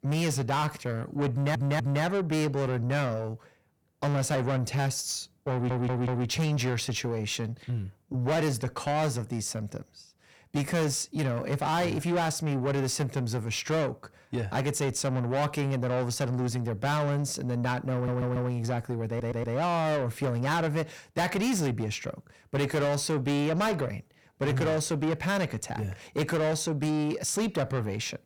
me as a doctor would never be able to know unless I run tests or we change your situation mm. what is the cause of these symptoms because you know if i yeah. if you ask me what are the symptoms of a stroke yeah. i could say it's someone walking and then all of a sudden losing their balance and then not knowing exactly where they are or feeling out of it that could easily be a stroke but it could also be a migraine but it mm. could also be a panic attack yeah. it could also be sleep deprivation